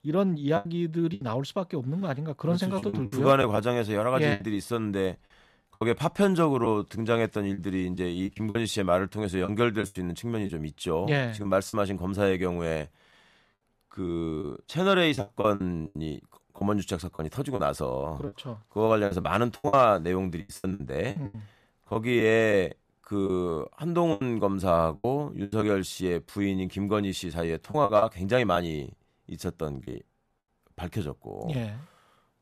이런 이야기들이 나올 수밖에 없는 거 아닌가 그런 생각도 지금 들고요. 그간의 과정에서 여러 가지 예. 일들이 있었는데 거기에 파편적으로 등장했던 일들이 이제 이 김건희 씨의 말을 통해서 연결될 수 있는 측면이 좀 있죠. 예. 지금 말씀하신 검사의 경우에 그 채널 A 사건이 검언 주작 사건이 터지고 나서 그와 관련해서 많은 통화 내용들이 있었는데 음. 거기에 그 한동훈 검사하고 윤석열 씨의 부인인 김건희 씨 사이의 통화가 굉장히 많이 있었던 게 밝혀졌고